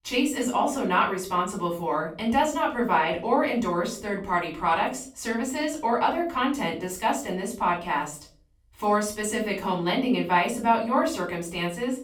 Chase is also not responsible for and does not provide or endorse third party products, services, or other content discussed in this podcast for specific home lending advice about your circumstances